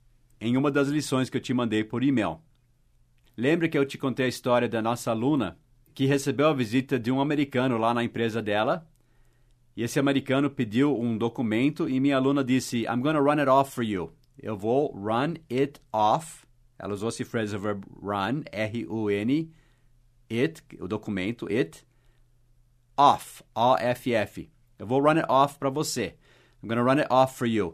em uma das lições que eu te mandei por e-mail. Lembra que eu te contei a história da nossa aluna que recebeu a visita de um americano lá na empresa dela? E esse americano pediu um documento e minha aluna disse I'm gonna run it off for you. Eu vou run it off. Ela usou esse verb run, R-U-N, it, o documento, it. Off, O-F-F. Eu vou run it off pra você. I'm gonna run it off for you.